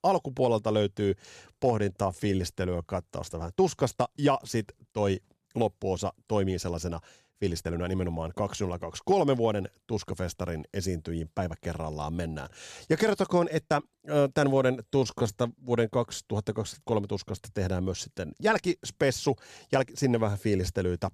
alkupuolelta löytyy pohdintaa, fiilistelyä, kattausta vähän tuskasta ja sitten toi loppuosa toimii sellaisena fiilistelynä nimenomaan 2023 vuoden Tuskafestarin esiintyjiin päivä kerrallaan mennään. Ja kertokoon, että tämän vuoden Tuskasta, vuoden 2023 Tuskasta tehdään myös sitten jälkispessu, jälk- sinne vähän fiilistelyitä